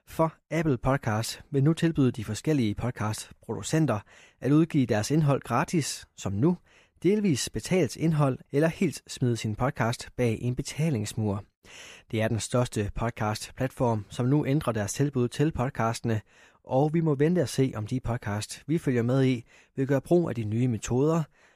For Apple Podcasts vil nu tilbyde de forskellige podcastproducenter at udgive deres indhold gratis, som nu, delvis betalt indhold eller helt smide sin podcast bag en betalingsmur. Det er den største podcast podcastplatform, som nu ændrer deres tilbud til podcastene, og vi må vente og se, om de podcast, vi følger med i, vil gøre brug af de nye metoder.